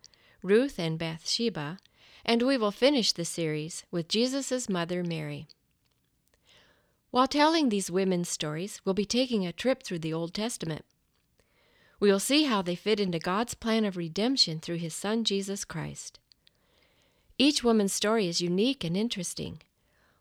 Ruth, and Bathsheba, and we will finish the series with Jesus' mother Mary. While telling these women's stories, we'll be taking a trip through the Old Testament. We will see how they fit into God's plan of redemption through His Son, Jesus Christ. Each woman's story is unique and interesting.